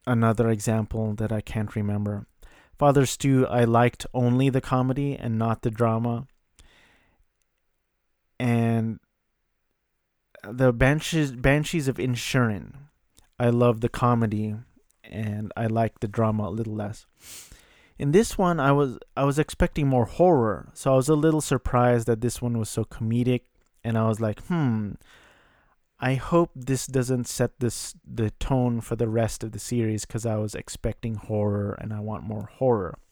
another example that I can't remember. Father Stew, I liked only the comedy and not the drama. And the Bans- Banshees of Insurance. I love the comedy and I like the drama a little less. In this one I was I was expecting more horror, so I was a little surprised that this one was so comedic and I was like, "Hmm, I hope this doesn't set this the tone for the rest of the series cuz I was expecting horror and I want more horror."